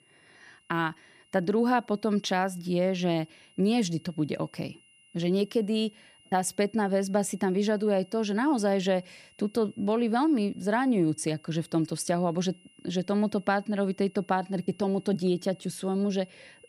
A tá druhá potom časť je, že nie vždy to bude OK. Že niekedy tá spätná väzba si tam vyžaduje aj to, že naozaj, že tu boli veľmi zráňujúci, akože v tomto vzťahu, alebo že, že tomuto partnerovi, tejto partnerke, tomuto dieťaťu svojmu, že,